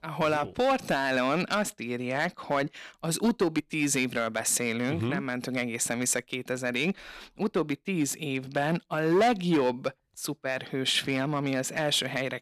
ahol a portálon azt írják, hogy az utóbbi tíz évről beszélünk, uh-huh. nem mentünk egészen vissza 2000-ig, utóbbi tíz évben a legjobb szuperhős film, ami az első helyre